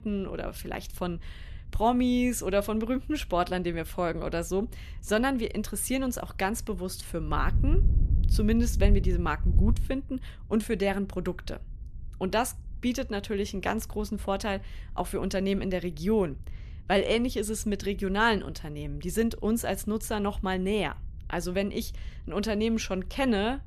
oder vielleicht von Promis oder von berühmten Sportlern, denen wir folgen oder so, sondern wir interessieren uns auch ganz bewusst für Marken, zumindest wenn wir diese Marken gut finden und für deren Produkte. Und das bietet natürlich einen ganz großen Vorteil auch für Unternehmen in der Region, weil ähnlich ist es mit regionalen Unternehmen. Die sind uns als Nutzer nochmal näher. Also wenn ich ein Unternehmen schon kenne,